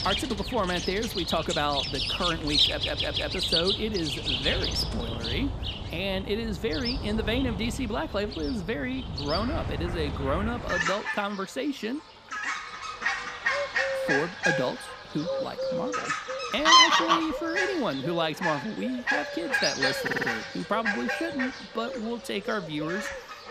Our typical format there is we talk about the current week's episode. It is very spoilery and it is very in the vein of DC Black Label. It is very grown up. It is a grown-up adult conversation for adults who like Marvel. And actually for anyone who likes Marvel, we have kids that listen who probably shouldn't, but we'll take our viewers